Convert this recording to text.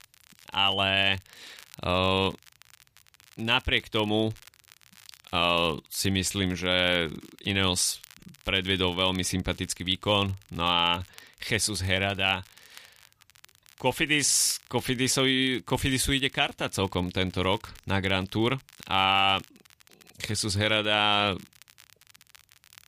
ale uh, napriek tomu uh, si myslím, že Ineos predvedol veľmi sympatický výkon no a Jesus Herada Kofidy Kofidisu ide karta celkom tento rok na Grand Tour a Jesus Herada